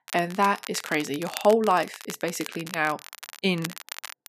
And that is crazy. Your whole life is basically now in